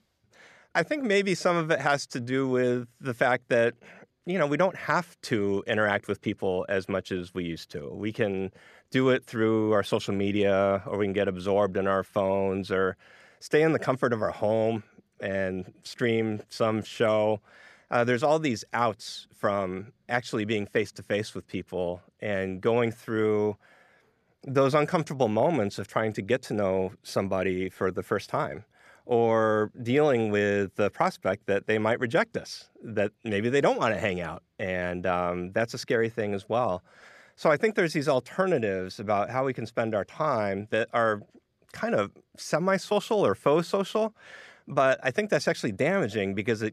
I think maybe some of it has to do with the fact that, you know, we don't have to interact with people as much as we used to. We can do it through our social media or we can get absorbed in our phones or stay in the comfort of our home and stream some show. Uh, there's all these outs from actually being face to face with people and going through those uncomfortable moments of trying to get to know somebody for the first time, or dealing with the prospect that they might reject us—that maybe they don't want to hang out—and um, that's a scary thing as well. So I think there's these alternatives about how we can spend our time that are kind of semi-social or faux-social. But I think that's actually damaging because it